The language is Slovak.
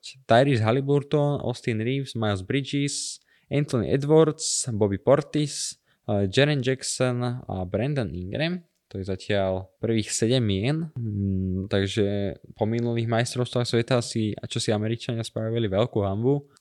Tyrese Halliburton, Austin Reeves, Miles Bridges, Anthony Edwards, Bobby Portis, Jaren, Jackson a Brandon Ingram, to je zatiaľ prvých 7 mien. Mm, takže po minulých majstrovstvách sveta si a čo si Američania spravili, veľkú hambu.